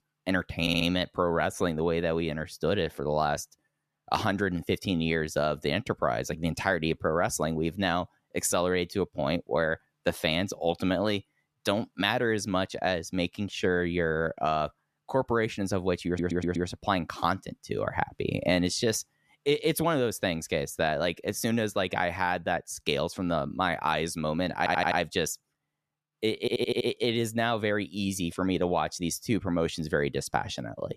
entertainment pro wrestling the way that we understood it for the last 115 years of the enterprise, like the entirety of pro wrestling we've now accelerated to a point where the fans ultimately don't matter as much as making sure your uh, corporations of which you are supplying content to are happy. And it's just it's one of those things guys, that like as soon as like i had that scales from the my eyes moment i've just it it is now very easy for me to watch these two promotions very dispassionately